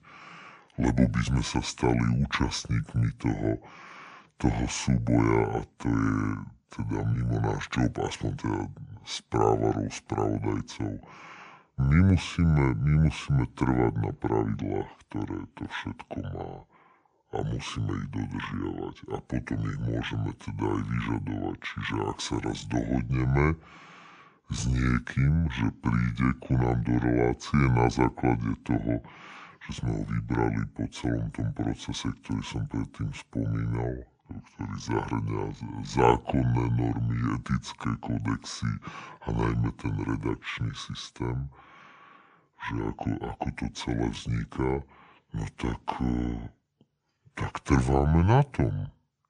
lebo by sme sa stali účastníkmi toho, toho súboja a to je teda mimo náš job, aspoň teda správarov, správodajcov. My musíme, my musíme trvať na pravidlách, ktoré to všetko má. A musíme ich dodržiavať. A potom ich môžeme teda aj vyžadovať. Čiže ak sa raz dohodneme s niekým, že príde ku nám do relácie na základe toho, že sme ho vybrali po celom tom procese, ktorý som predtým spomínal, ktorý zahrňa zákonné normy, etické kodexy a najmä ten redakčný systém, že ako, ako to celé vzniká, no tak, tak trváme na tom.